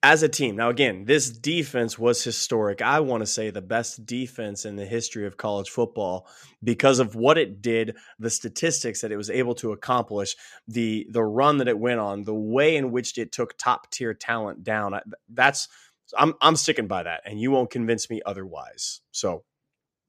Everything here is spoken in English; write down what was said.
as a team now again this defense was historic i want to say the best defense in the history of college football because of what it did the statistics that it was able to accomplish the the run that it went on the way in which it took top tier talent down that's i'm i'm sticking by that and you won't convince me otherwise so